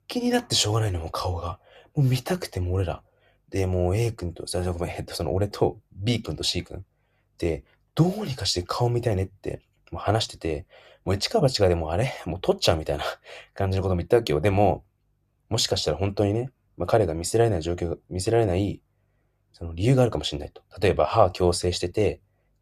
気になってしょうがないのも顔が。もう見たくても俺ら。で、もう A 君と、最初の部ヘッド、えっと、その俺と B 君と C 君でどうにかして顔見たいねって話してて、もう一か八かでもうあれもう撮っちゃうみたいな感じのことも言ったわけよ。でも、もしかしたら本当にね、まあ、彼が見せられない状況、見せられない、その理由があるかもしんないと。例えば、歯強制してて、